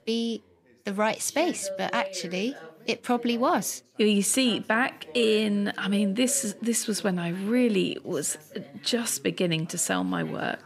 be the right space but actually it probably was. You see, back in, I mean, this, this was when I really was just beginning to sell my